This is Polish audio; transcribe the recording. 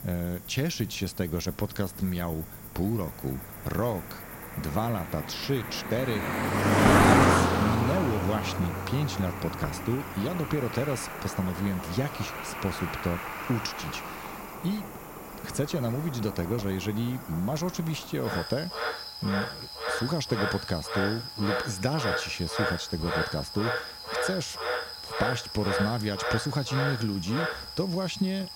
e, cieszyć się z tego, że podcast miał pół roku, rok, dwa lata, trzy, cztery. I teraz minęło właśnie 5 lat podcastu, i ja dopiero teraz postanowiłem w jakiś sposób to uczcić. I chcecie namówić do tego, że jeżeli masz oczywiście ochotę, słuchasz tego podcastu lub zdarza Ci się słuchać tego podcastu, chcesz wpaść, porozmawiać, posłuchać innych ludzi, to właśnie